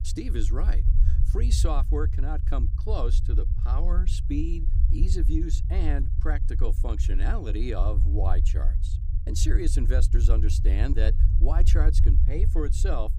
Steve is right. Free software cannot come close to the power, speed, ease of use, and practical functionality of YCharts. And serious investors understand that YCharts can pay for itself